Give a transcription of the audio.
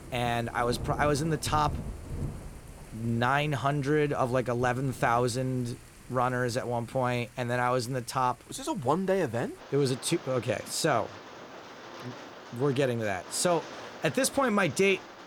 and I was pr- I was in the top. Nine hundred of like eleven thousand runners at one point, and then I was in the top. Was this a one day event? It was a two. Okay, so we're getting to that. So at this point, my date